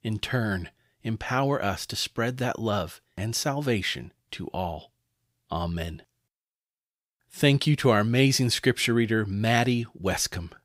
In turn, empower us to spread that love and salvation to all. Amen. Thank you to our amazing scripture reader, Maddie Westcombe.